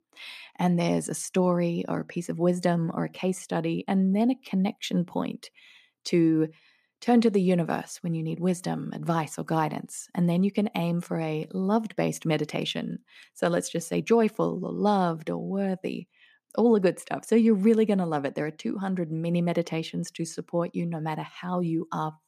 And there's a story or a piece of wisdom or a case study and then a connection point to. Turn to the universe when you need wisdom, advice, or guidance. And then you can aim for a loved based meditation. So let's just say joyful or loved or worthy, all the good stuff. So you're really going to love it. There are 200 mini meditations to support you no matter how you are